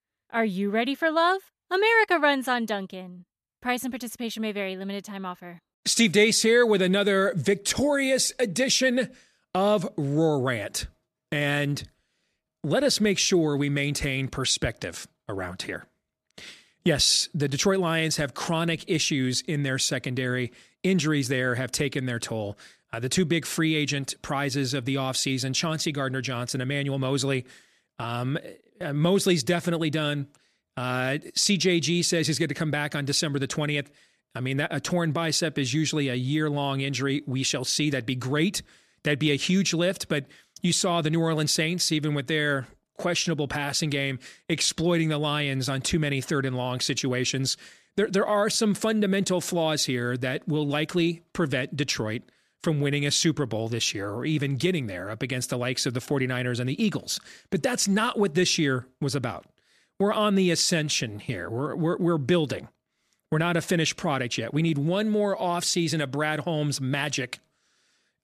are you ready for love america runs on duncan price and participation may vary limited time offer steve dace here with another victorious edition of rorant and let us make sure we maintain perspective around here Yes, the Detroit Lions have chronic issues in their secondary. Injuries there have taken their toll. Uh, the two big free agent prizes of the offseason Chauncey Gardner Johnson, Emmanuel Mosley. Um, Mosley's definitely done. Uh, CJG says he's going to come back on December the 20th. I mean, that, a torn bicep is usually a year long injury. We shall see. That'd be great. That'd be a huge lift. But you saw the New Orleans Saints, even with their. Questionable passing game, exploiting the Lions on too many third and long situations. There, there are some fundamental flaws here that will likely prevent Detroit from winning a Super Bowl this year or even getting there up against the likes of the 49ers and the Eagles. But that's not what this year was about. We're on the ascension here. We're, we're, we're building. We're not a finished product yet. We need one more offseason of Brad Holmes' magic